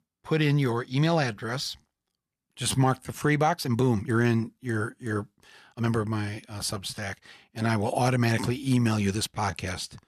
put in your email address. Just mark the free box, and boom, you're in. You're you're a member of my uh, Substack, and I will automatically email you this podcast.